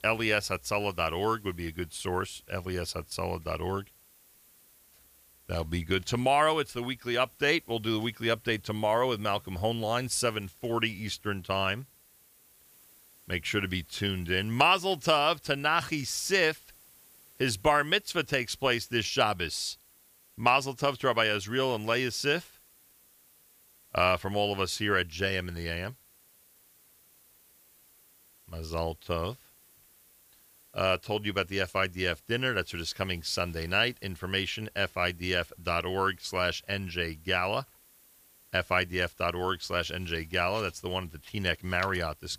leshatzalah.org would be a good source, leshatzalah.org. That'll be good. Tomorrow, it's the weekly update. We'll do the weekly update tomorrow with Malcolm Honeline, 7.40 Eastern Time. Make sure to be tuned in. Mazal Tov, Tanahi Sif. His bar mitzvah takes place this Shabbos. Mazel Tov to Rabbi Israel and Leah Sif uh, from all of us here at JM in the AM. Mazel Tov. Uh, told you about the FIDF dinner. That's what is coming Sunday night. Information, FIDF.org slash NJGala. FIDF.org slash NJGala. That's the one at the neck Marriott this